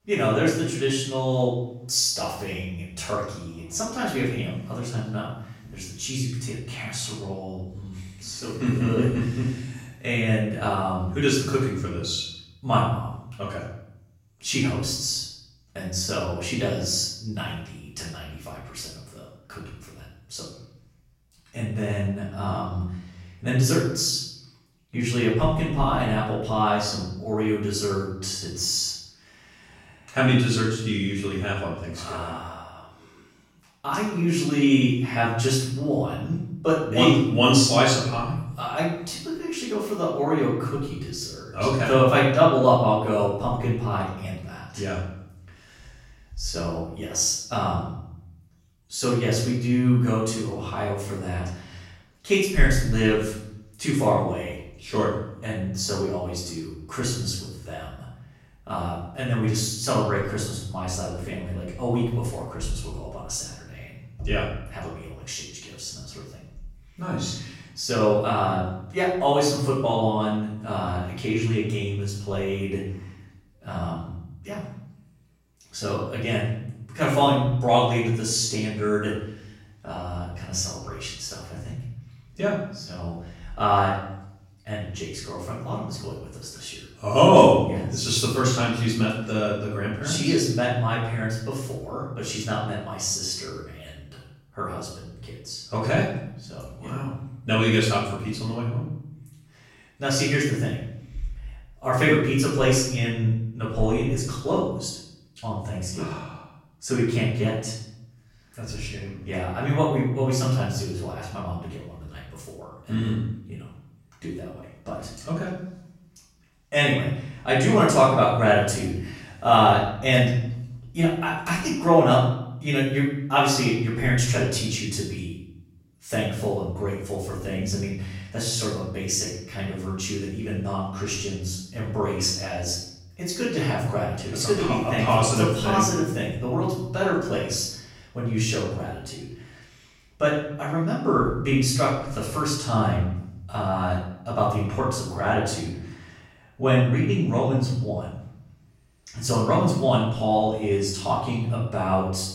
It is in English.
you know, there's the traditional stuffing and turkey, and sometimes we have ham. Other times not. There's the cheesy potato casserole, mm, so good. and um, who does the cooking for this? My mom. Okay, she hosts, and so she does ninety to ninety five percent of the cooking for that. So, and then, um, and then desserts. Usually a pumpkin pie, an apple pie, some Oreo dessert. It's how many desserts do you usually have on Thanksgiving? Uh, I usually have just one, but one a, one slice of pie. I typically actually go for the Oreo Cookie dessert, okay, so if I double up, I'll go pumpkin pie and that. yeah, so yes, um, so yes, we do go to Ohio for that. Kate's parents live too far away, sure, and so we always do Christmas with them. Uh, and then we just celebrate Christmas with my side of the family. Like a week before Christmas, we'll go up on a Saturday and yeah. have a meal and exchange gifts and that sort of thing. Nice. So, uh, yeah, always some football on. Uh, occasionally a game is played. Um, yeah. So, again, kind of falling broadly into the standard uh, kind of celebration stuff, I think. Yeah. So, uh, and jake's girlfriend autumn is going with us this year oh yeah this is the first time she's met the the grandparents she has met my parents before but she's not met my sister and her husband and kids okay so wow yeah. now will you guys stop for pizza on the way home now see here's the thing our favorite pizza place in napoleon is closed on thanksgiving so we can't get that's a shame yeah i mean what we what we sometimes do is we'll ask my mom to get one the night before and mm. then, you know do it that way, but okay. Anyway, I do want to talk about gratitude, uh, and you know, I, I think growing up, you know, you obviously your parents try to teach you to be thankful and grateful for things. I mean, that's just sort of a basic kind of virtue that even non Christians embrace. As it's good to have gratitude. It's that's good to po- be thankful. A it's a thing. positive thing. The world's a better place when you show gratitude. But I remember being struck the first time. Uh, about the importance of gratitude when reading Romans one, and so in Romans one, Paul is talking about